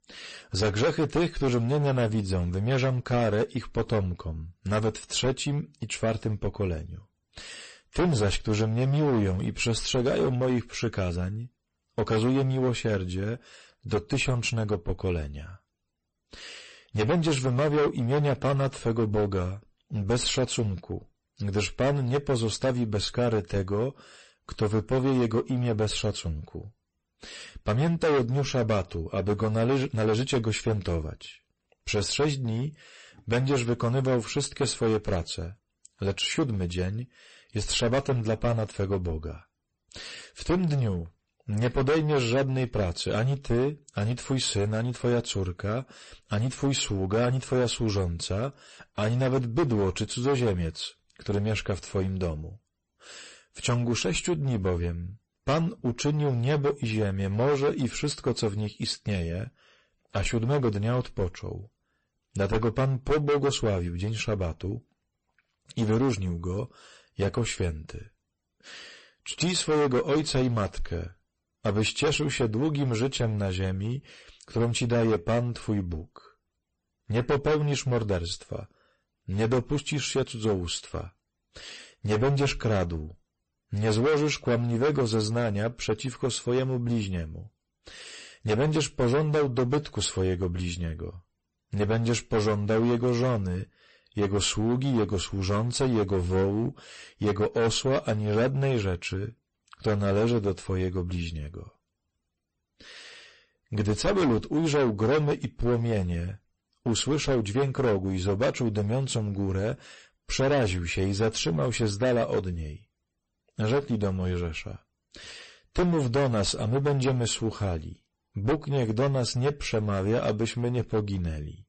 Za grzechy tych, którzy mnie nienawidzą, wymierzam karę ich potomkom, nawet w trzecim i czwartym pokoleniu. Tym zaś, którzy mnie miłują i przestrzegają moich przykazań, okazuję miłosierdzie do tysiącznego pokolenia. Nie będziesz wymawiał imienia Pana Twego Boga bez szacunku. Gdyż Pan nie pozostawi bez kary tego, kto wypowie Jego imię bez szacunku. Pamiętaj o dniu Szabatu, aby go nale- należycie go świętować. Przez sześć dni będziesz wykonywał wszystkie swoje prace, lecz siódmy dzień jest Szabatem dla Pana, Twego Boga. W tym dniu nie podejmiesz żadnej pracy ani ty, ani Twój syn, ani Twoja córka, ani Twój sługa, ani Twoja służąca, ani nawet bydło czy cudzoziemiec który mieszka w Twoim domu. W ciągu sześciu dni bowiem Pan uczynił niebo i ziemię, morze i wszystko, co w nich istnieje, a siódmego dnia odpoczął. Dlatego Pan pobłogosławił Dzień Szabatu i wyróżnił go jako święty. Czci swojego Ojca i Matkę, abyś cieszył się długim życiem na ziemi, którą Ci daje Pan Twój Bóg. Nie popełnisz morderstwa, nie dopuścisz się cudzołóstwa. Nie będziesz kradł. Nie złożysz kłamliwego zeznania przeciwko swojemu bliźniemu. Nie będziesz pożądał dobytku swojego bliźniego. Nie będziesz pożądał jego żony, jego sługi, jego służącej, jego wołu, jego osła ani żadnej rzeczy, która należy do twojego bliźniego. Gdy cały lud ujrzał gromy i płomienie, Usłyszał dźwięk krogu i zobaczył dymiącą górę, przeraził się i zatrzymał się z dala od niej. Rzekli do Mojżesza: Ty mów do nas, a my będziemy słuchali. Bóg niech do nas nie przemawia, abyśmy nie poginęli.